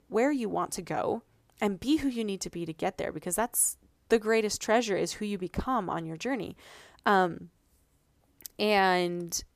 where you want to go and be who you need to be to get there because that's the greatest treasure is who you become on your journey. Um, and